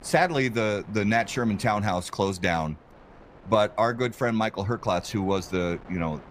sadly, the the Nat Sherman townhouse closed down, but our good friend Michael Herklatz, who was the you know,